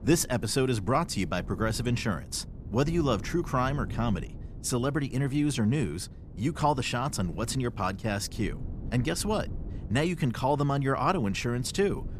this episode is brought to you by progressive insurance whether you love true crime or comedy celebrity interviews or news you call the shots on what's in your podcast queue and guess what now you can call them on your auto insurance too